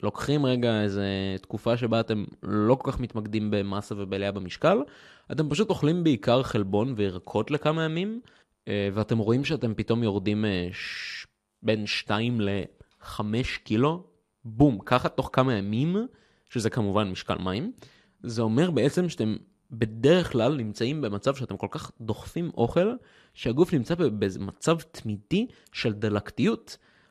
לוקחים רגע איזה תקופה שבה אתם לא כל כך מתמקדים במסה ובעלייה במשקל, אתם פשוט אוכלים בעיקר חלבון וירקות לכמה ימים, ואתם רואים שאתם פתאום יורדים ש... בין 2 ל-5 קילו, בום, ככה תוך כמה ימים, שזה כמובן משקל מים, זה אומר בעצם שאתם בדרך כלל נמצאים במצב שאתם כל כך דוחפים אוכל, שהגוף נמצא במצב תמידי של דלקתיות,